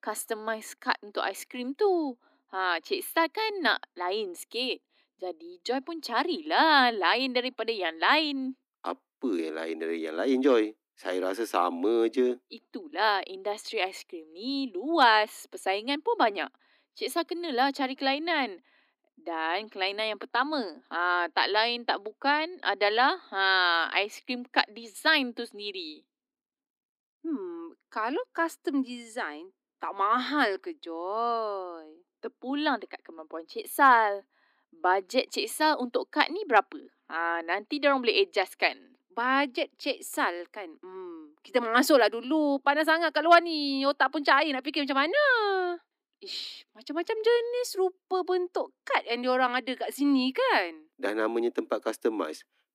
customized card untuk aiskrim tu. Ha, Cik Sal kan nak lain sikit. Jadi Joy pun carilah lain daripada yang lain. Apa yang lain daripada yang lain Joy? Saya rasa sama je. Itulah industri aiskrim ni luas, persaingan pun banyak. Cik Sal kenalah cari kelainan dan kelainan yang pertama ha, tak lain tak bukan adalah ha, ice cream cut design tu sendiri. Hmm, kalau custom design tak mahal ke Joy? Terpulang dekat kemampuan Cik Sal. Bajet Cik Sal untuk kad ni berapa? Ha, nanti dia orang boleh adjust kan. Bajet Cik Sal kan. Hmm, kita lah dulu. Panas sangat kat luar ni. Otak pun cair nak fikir macam mana. Ish, macam-macam jenis rupa bentuk kad yang diorang ada kat sini kan? Dah namanya tempat customise,